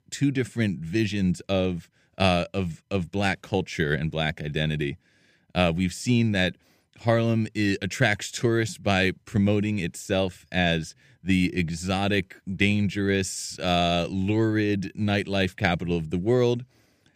two different visions of, uh, of, of black culture and black identity. Uh, we've seen that Harlem I- attracts tourists by promoting itself as the exotic, dangerous, uh, lurid nightlife capital of the world. At